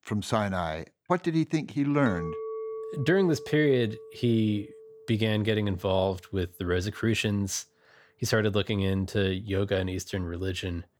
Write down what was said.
from Sinai? What did he think he learned? During this period, he began getting involved with the Rosicrucians he started looking into yoga and eastern religion